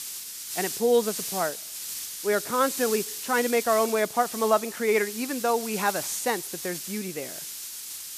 and it pulls us apart. We are constantly trying to make our own way apart from a loving creator, even though we have a sense that there's beauty there.